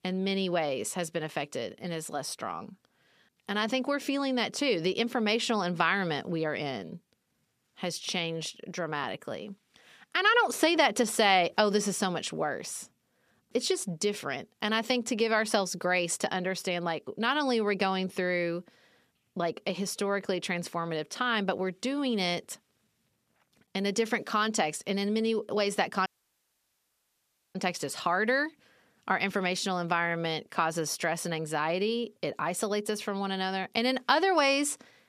in many ways, has been affected and is less strong. And I think we're feeling that too. The informational environment we are in has changed dramatically. And I don't say that to say, oh this is so much worse. It's just different. And I think to give ourselves grace to understand like not only we're we going through like a historically transformative time, but we're doing it in a different context and in many ways that context is harder. Our informational environment causes stress and anxiety, it isolates us from one another. And in other ways,